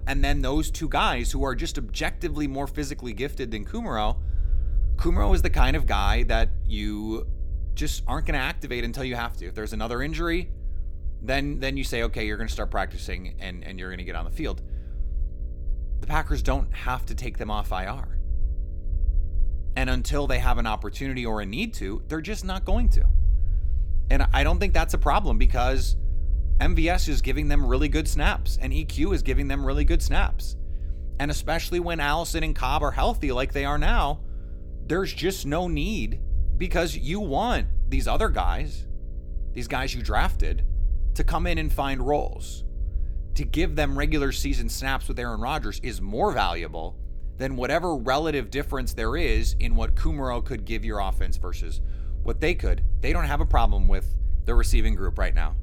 and then those two guys who are just objectively more physically gifted than Kumaro, Kumaro is the kind of guy that you just aren't going to activate until you have to. If there's another injury, then then you say okay, you're going to start practicing and and you're going to get on the field. The Packers don't have to take them off IR. And until they have an opportunity or a need to, they're just not going to. And I don't think that's a problem because MVS is giving them really good snaps and EQ is giving them really good snaps. And especially when Allison and Cobb are healthy like they are now, there's just no need because you want these other guys these guys you drafted to come in and find roles to give them regular season snaps with aaron rodgers is more valuable than whatever relative difference there is in what kumaro could give your offense versus what they could they don't have a problem with the receiving group right now